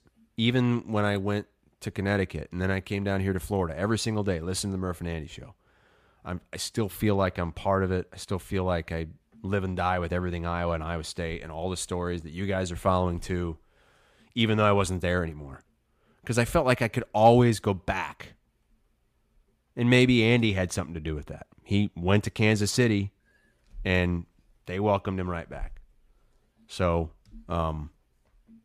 even when i went to connecticut and then i came down here to florida, every single day listen to the murph and andy show. I'm, i still feel like i'm part of it. i still feel like i live and die with everything iowa and iowa state and all the stories that you guys are following too even though i wasn't there anymore because i felt like i could always go back and maybe andy had something to do with that he went to kansas city and they welcomed him right back so um